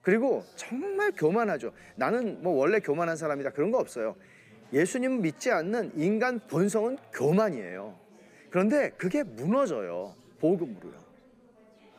그리고 정말 교만하죠. 나는 뭐 원래 교만한 사람이다 그런 거 없어요. 예수님 믿지 않는 인간 본성은 교만이에요. 그런데 그게 무너져요. 보금으로요.